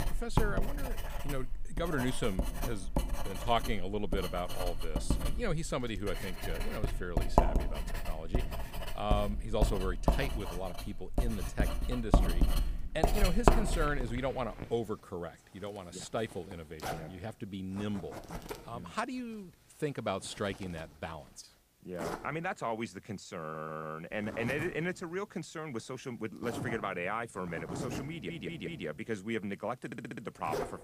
Professor. I wonder, you know, Governor Newsom has been talking a little bit about all this, and you know, he's somebody who I think, uh, you know, is fairly savvy about technology. Um, he's also very tight with a lot of people in the tech industry. Mm-hmm. And you know his concern is we don't want to overcorrect. You don't want to yeah. stifle innovation. Yeah. You have to be nimble. Um, yeah. how do you think about striking that balance? Yeah. I mean that's always the concern and and it, and it's a real concern with social with let's forget about AI for a minute with social media because we have neglected the problem for